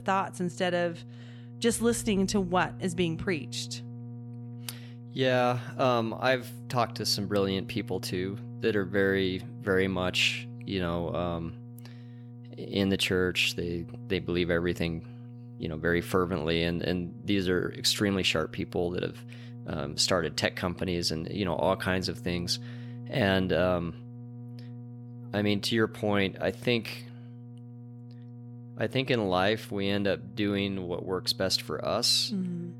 thoughts instead of just listening to what is being preached yeah um i've talked to some brilliant people too that are very very much you know um in the church they they believe everything you know very fervently and and these are extremely sharp people that have um, started tech companies and you know all kinds of things and um i mean to your point i think i think in life we end up doing what works best for us mm-hmm.